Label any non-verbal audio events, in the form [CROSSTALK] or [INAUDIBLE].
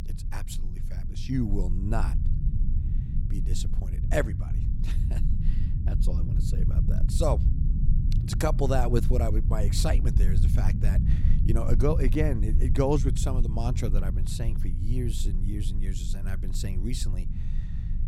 It's absolutely fabulous. You will not be disappointed, everybody. [LAUGHS] That's all I want to say about that. So. To couple that with what I would, my excitement there is the fact that, you know, again, it it goes with some of the mantra that I've been saying for years and years and years. And I've been saying recently,